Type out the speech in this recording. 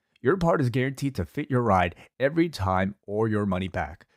Your part is guaranteed to fit your ride every time or your money back.